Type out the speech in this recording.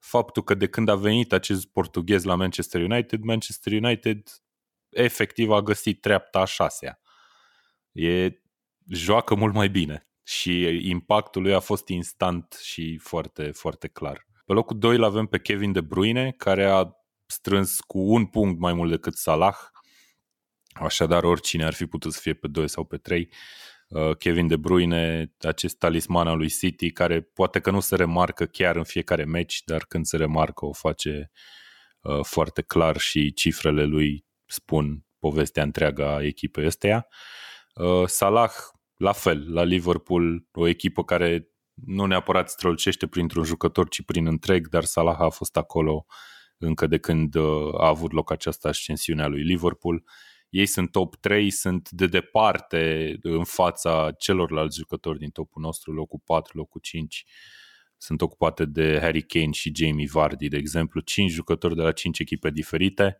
faptul că de când a venit acest portughez la Manchester United, Manchester United efectiv a găsit treapta a șasea. E, joacă mult mai bine și impactul lui a fost instant și foarte, foarte clar. Pe locul 2 îl avem pe Kevin De Bruyne, care a strâns cu un punct mai mult decât Salah, așadar oricine ar fi putut să fie pe 2 sau pe 3. Kevin De Bruyne, acest talisman al lui City, care poate că nu se remarcă chiar în fiecare meci, dar când se remarcă o face foarte clar și cifrele lui spun povestea întreaga echipei ăsteia. Salah, la fel, la Liverpool, o echipă care nu neapărat strălucește printr-un jucător, ci prin întreg, dar Salah a fost acolo încă de când a avut loc această ascensiune a lui Liverpool. Ei sunt top 3, sunt de departe în fața celorlalți jucători din topul nostru, locul 4, locul 5. Sunt ocupate de Harry Kane și Jamie Vardy, de exemplu, 5 jucători de la 5 echipe diferite.